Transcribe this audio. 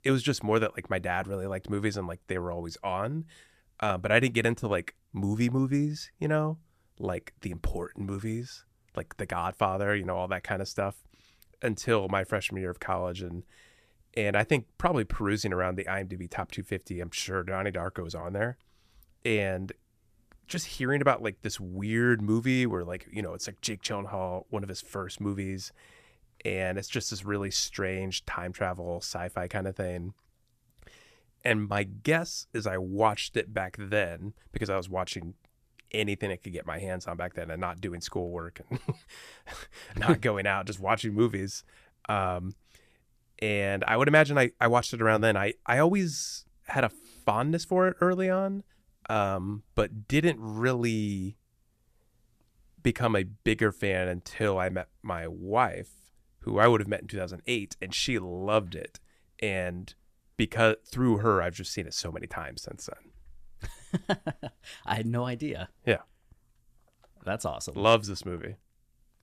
it was just more that like my dad really liked movies and like they were always on uh, but i didn't get into like movie movies you know like the important movies like the godfather you know all that kind of stuff until my freshman year of college, and and I think probably perusing around the IMDb top two hundred and fifty, I'm sure Donnie Darko is on there, and just hearing about like this weird movie where like you know it's like Jake Gyllenhaal, one of his first movies, and it's just this really strange time travel sci fi kind of thing, and my guess is I watched it back then because I was watching. Anything I could get my hands on back then and not doing schoolwork and not going out, just watching movies. Um, and I would imagine I, I watched it around then. I, I always had a fondness for it early on, um, but didn't really become a bigger fan until I met my wife, who I would have met in 2008, and she loved it. And because through her, I've just seen it so many times since then. i had no idea yeah that's awesome loves this movie